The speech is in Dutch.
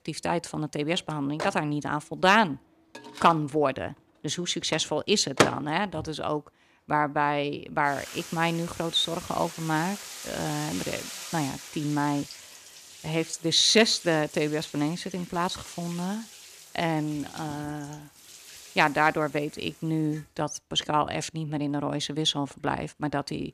van de TBS-behandeling, dat daar niet aan voldaan kan worden. Dus hoe succesvol is het dan? Hè? Dat is ook waarbij, waar ik mij nu grote zorgen over maak. Uh, nou ja, 10 mei heeft de zesde TBS-verleningszitting plaatsgevonden. En, uh, ja, daardoor weet ik nu dat Pascal F niet meer in de Royse Wissel verblijft, maar dat hij